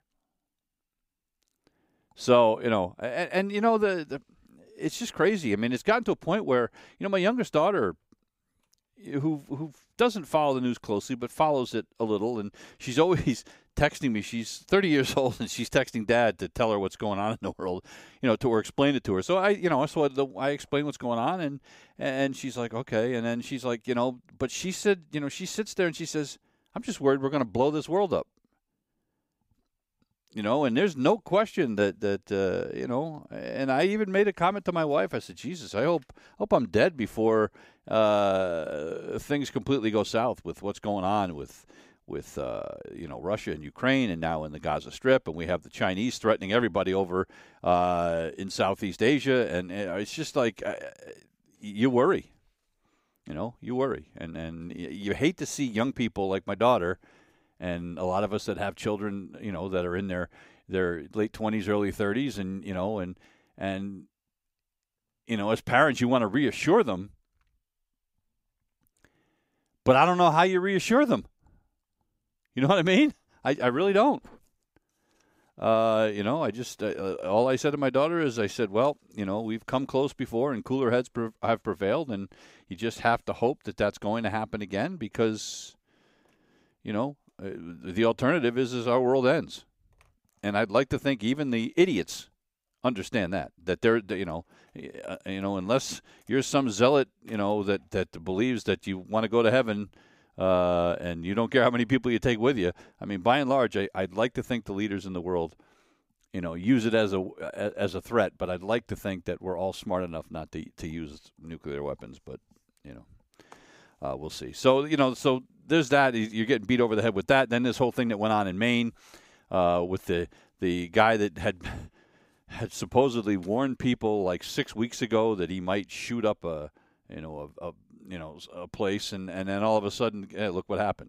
so you know and, and you know the, the it's just crazy i mean it's gotten to a point where you know my youngest daughter who who doesn't follow the news closely but follows it a little and she's always Texting me, she's thirty years old, and she's texting dad to tell her what's going on in the world. You know, to or explain it to her. So I, you know, I so I explain what's going on, and and she's like, okay, and then she's like, you know, but she said, you know, she sits there and she says, I'm just worried we're going to blow this world up. You know, and there's no question that that uh, you know, and I even made a comment to my wife. I said, Jesus, I hope hope I'm dead before uh, things completely go south with what's going on with. With uh, you know Russia and Ukraine, and now in the Gaza Strip, and we have the Chinese threatening everybody over uh, in Southeast Asia, and you know, it's just like uh, you worry, you know, you worry, and and you hate to see young people like my daughter, and a lot of us that have children, you know, that are in their their late twenties, early thirties, and you know, and and you know, as parents, you want to reassure them, but I don't know how you reassure them. You know what I mean? I, I really don't. Uh, you know, I just, uh, all I said to my daughter is, I said, well, you know, we've come close before and cooler heads pre- have prevailed. And you just have to hope that that's going to happen again because, you know, the alternative is as our world ends. And I'd like to think even the idiots understand that. That they're, you know, you know unless you're some zealot, you know, that, that believes that you want to go to heaven uh and you don't care how many people you take with you i mean by and large I, i'd like to think the leaders in the world you know use it as a as a threat but i'd like to think that we're all smart enough not to to use nuclear weapons but you know uh, we'll see so you know so there's that you're getting beat over the head with that then this whole thing that went on in maine uh with the the guy that had had supposedly warned people like 6 weeks ago that he might shoot up a you know, a, a you know a place, and, and then all of a sudden, hey, look what